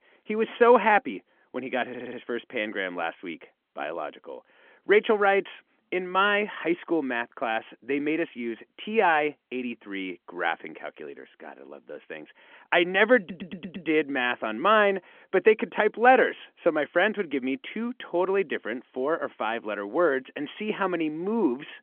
He was so happy when he got his first pangram last week biological. Rachel writes, in my high school math class, they made us use TI 83 graphing calculators. God, I love those things. I never did math on mine, but they could type letters. So my friends would give me two totally different four or five letter words and see how many moves,